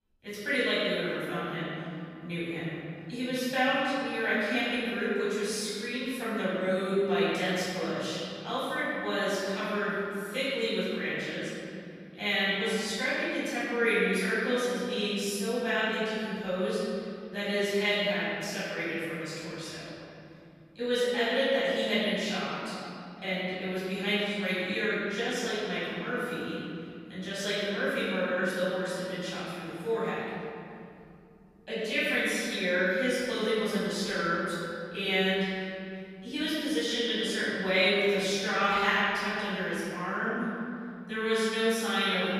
It's pretty likely whoever found him knew him. He was found near a camping group, which was screened from the road by dense bush. Alfred was covered thickly with branches and was described in contemporary news articles as being so badly decomposed that his head had separated from his torso. It was evident that he had been shot. And it was behind his right ear, just like Michael Murphy. And just like the Murphy murders, the horse had been shot through the forehead. A difference here his clothing was undisturbed, and he was positioned in a certain way with the straw hat tucked under his arm. There was no sign of